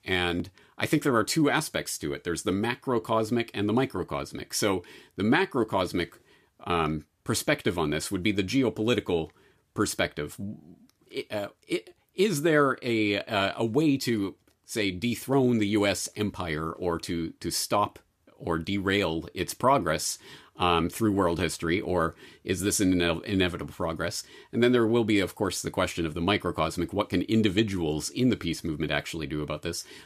And I think there are two aspects to it there's the macrocosmic and the microcosmic. So the macrocosmic, um, Perspective on this would be the geopolitical perspective. Is there a a way to say dethrone the U.S. empire or to, to stop or derail its progress um, through world history, or is this an inevitable progress? And then there will be, of course, the question of the microcosmic: what can individuals in the peace movement actually do about this?